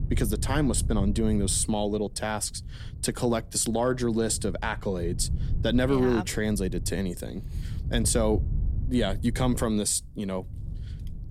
because the time was spent on doing those small little tasks to collect this larger list of accolades that never yeah. really translated to anything and so yeah you come from this you know